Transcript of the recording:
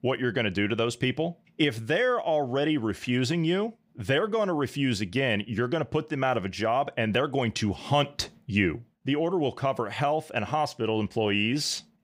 what you're going to do to those people? if they're already refusing you, they're going to refuse again. you're going to put them out of a job and they're going to hunt. You. The order will cover health and hospital employees